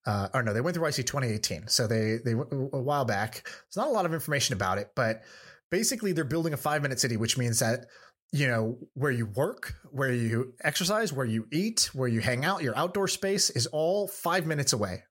Uh or no, they went through YC 2018. So they they a while back. There's not a lot of information about it, but basically they're building a 5-minute city which means that, you know, where you work, where you exercise, where you eat, where you hang out, your outdoor space is all 5 minutes away.